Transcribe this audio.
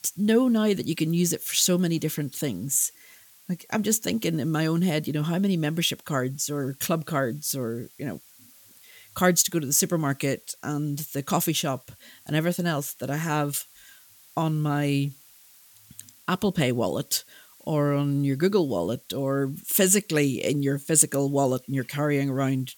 know now that you can use it for so many different things, like I'm just thinking in my own head, you know, how many membership cards or club cards or you know cards to go to the supermarket and the coffee shop and everything else that I have on my Apple Pay wallet. Or on your Google wallet, or physically in your physical wallet, and you're carrying around